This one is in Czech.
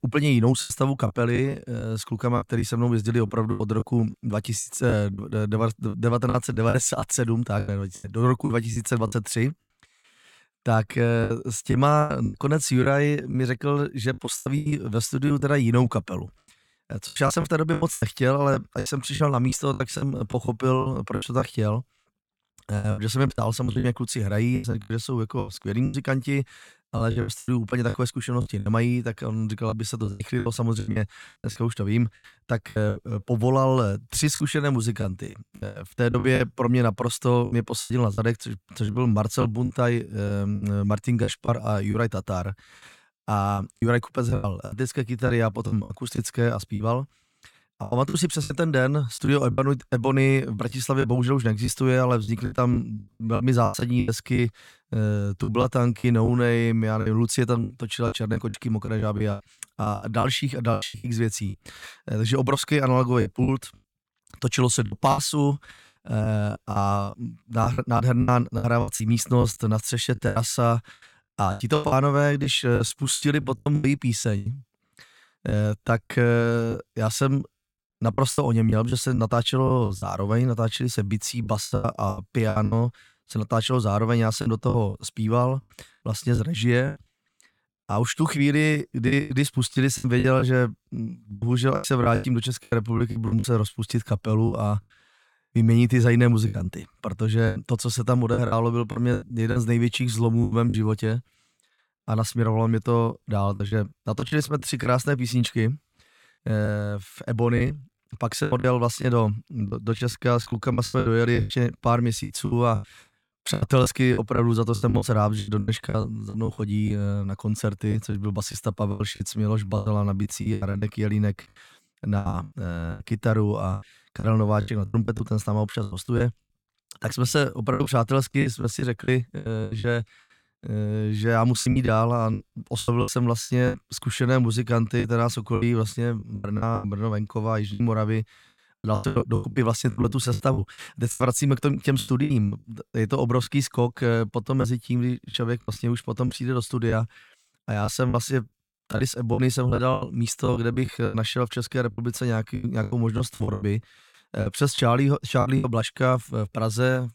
úplně jinou sestavu kapely e, s klukama, který se mnou jezdili opravdu od roku 2019, 1997, tak ne, do roku 2023. Tak s těma nakonec Juraj mi řekl, že postaví ve studiu teda jinou kapelu. Což já jsem v té době moc nechtěl, ale až jsem přišel na místo, tak jsem pochopil, proč to tak chtěl protože jsem mě ptal samozřejmě, jak kluci hrají, já jsem říkal, že jsou jako skvělí muzikanti, ale že ve studiu úplně takové zkušenosti nemají, tak on říkal, aby se to zrychlilo samozřejmě, dneska už to vím, tak eh, povolal tři zkušené muzikanty. V té době pro mě naprosto mě posadil na zadek, což, což byl Marcel Buntay, eh, Martin Gašpar a Juraj Tatar. A Juraj Kupec hrál elektrické kytary a potom akustické a zpíval. A pamatuju si přesně ten den, studio Ebony v Bratislavě bohužel už neexistuje, ale vznikly tam velmi zásadní desky, e, tublatanky, no-name, já nevím, Lucie tam točila Černé kočky, Mokré žáby a, a dalších a dalších x věcí. E, takže obrovský analogový pult, točilo se do pásu e, a nádherná nahrávací místnost, na střeše terasa a tito pánové, když spustili potom moji píseň, e, tak e, já jsem naprosto o něm měl, že se natáčelo zároveň, natáčeli se bicí, basa a piano, se natáčelo zároveň, já jsem do toho zpíval, vlastně z režie, a už v tu chvíli, kdy, kdy spustili, jsem věděl, že bohužel, až se vrátím do České republiky, budu muset rozpustit kapelu a vyměnit ty za jiné muzikanty, protože to, co se tam odehrálo, byl pro mě jeden z největších zlomů v mém životě a nasměrovalo mě to dál, takže natočili jsme tři krásné písničky v Ebony, pak jsem odjel vlastně do, do, do Česka, s klukama jsme dojeli ještě pár měsíců a přátelsky opravdu za to jsem moc rád, že do dneška za mnou chodí na koncerty, což byl basista Pavel Šic, Miloš Bazala na bicí a Redek Jelínek na eh, kytaru a Karel Nováček na trumpetu, ten s námi občas hostuje. Tak jsme se opravdu přátelsky, jsme si řekli, eh, že že já musím jít dál a oslovil jsem vlastně zkušené muzikanty z okolí vlastně Brna, Brnovenkova, Jižní Moravy a dal jsem dokupy vlastně tuhletu sestavu. Teď se vracíme k, tom, k těm studiím, je to obrovský skok, potom mezi tím, když člověk vlastně už potom přijde do studia a já jsem vlastně tady z Ebony jsem hledal místo, kde bych našel v České republice nějaký, nějakou možnost tvorby přes Charlieho, Charlieho Blaška v Praze, v